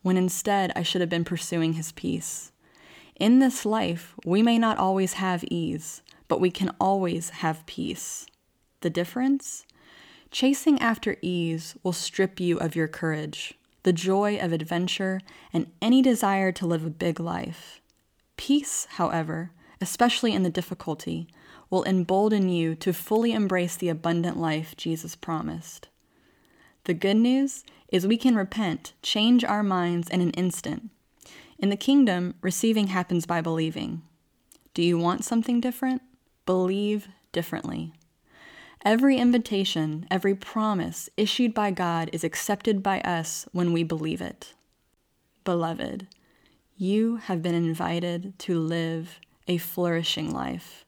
when instead I should have been pursuing his peace. In this life, we may not always have ease, but we can always have peace. The difference? Chasing after ease will strip you of your courage. The joy of adventure, and any desire to live a big life. Peace, however, especially in the difficulty, will embolden you to fully embrace the abundant life Jesus promised. The good news is we can repent, change our minds in an instant. In the kingdom, receiving happens by believing. Do you want something different? Believe differently. Every invitation, every promise issued by God is accepted by us when we believe it. Beloved, you have been invited to live a flourishing life.